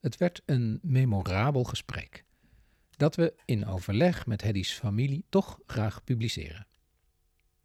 Het werd een memorabel gesprek. Dat we in overleg met Heddy's familie toch graag publiceren.